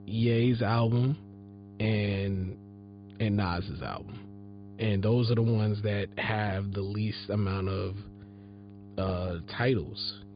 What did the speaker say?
Ye's album and and Nas's album and those are the ones that have the least amount of uh titles